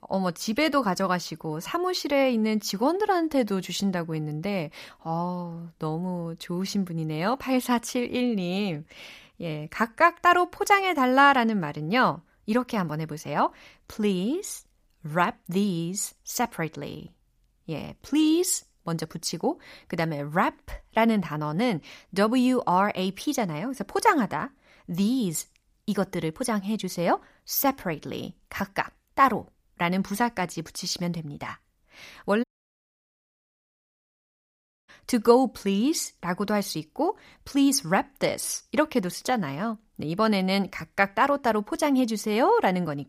뭐 집에도 가져가시고 사무실에 있는 직원들한테도 주신다고 했는데 아, 어, 너무 좋으신 분이네요. 8 4 7 1님 예. 각각 따로 포장해 달라라는 말은요. 이렇게 한번 해 보세요. Please wrap these separately. 예. Please 먼저 붙이고 그 다음에 wrap라는 단어는 wrap잖아요. 그래서 포장하다. These 이것들을 포장해 주세요. Separately 각각 따로라는 부사까지 붙이시면 됩니다. 원래 to go please라고도 할수 있고 please wrap this 이렇게도 쓰잖아요. 네, 이번에는 각각 따로 따로 포장해 주세요라는